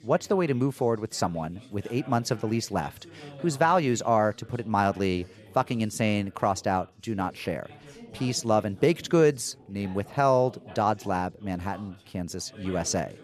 what's the way to move forward with someone with eight months of the lease left whose values are to put it mildly fucking insane crossed out do not share peace love and baked goods name withheld dodd's lab manhattan kansas usa